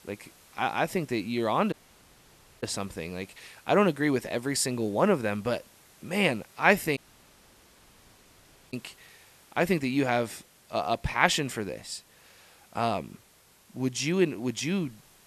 Like, I, I think that you're onto something. Like, I don't agree with every single one of them, but man, I think, I think that you have a, a passion for this. Um, would you, would you...